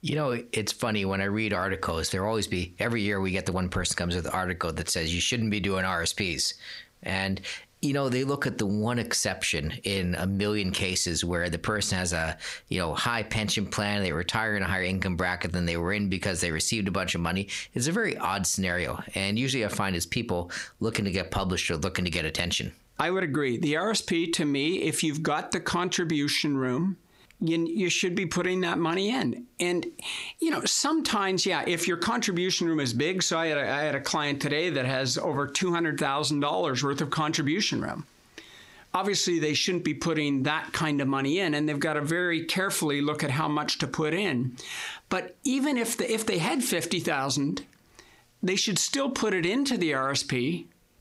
you know it's funny when i read articles there always be every year we get the one person comes with an article that says you shouldn't be doing rsp's and you know, they look at the one exception in a million cases where the person has a, you know, high pension plan, they retire in a higher income bracket than they were in because they received a bunch of money. It's a very odd scenario. And usually I find it's people looking to get published or looking to get attention. I would agree. The RSP to me, if you've got the contribution room, you, you should be putting that money in. And you know, sometimes, yeah, if your contribution room is big, so I had a, I had a client today that has over two hundred thousand dollars worth of contribution room, obviously they shouldn't be putting that kind of money in, and they've got to very carefully look at how much to put in. But even if the if they had fifty thousand, they should still put it into the RSP,